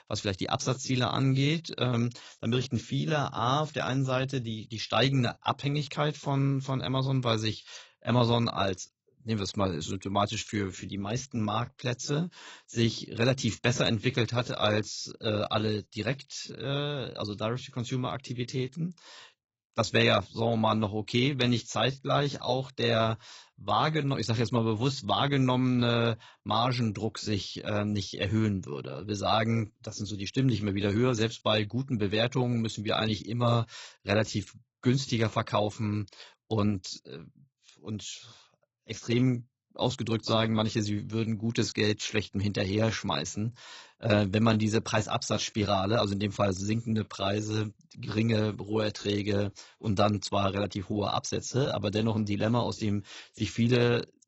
was vielleicht die Absatzziele angeht. Ähm, dann berichten viele A auf der einen Seite die, die steigende Abhängigkeit von, von Amazon, weil sich Amazon als, nehmen wir es mal, symptomatisch für, für die meisten Marktplätze sich relativ besser entwickelt hat als äh, alle Direkt, äh, also Direct-to-Consumer-Aktivitäten. Das wäre ja, so wir mal, noch okay, wenn nicht zeitgleich auch der wahrgenommene, ich sage jetzt mal bewusst, wahrgenommene Margendruck sich äh, nicht erhöhen würde. Wir sagen, das sind so die Stimmen nicht mehr wieder höher. Selbst bei guten Bewertungen müssen wir eigentlich immer relativ günstiger verkaufen und, äh, und extrem Ausgedrückt sagen, manche, sie würden gutes Geld schlechtem hinterher schmeißen, äh, wenn man diese Preisabsatzspirale, also in dem Fall sinkende Preise, geringe Roherträge und dann zwar relativ hohe Absätze, aber dennoch ein Dilemma, aus dem sich viele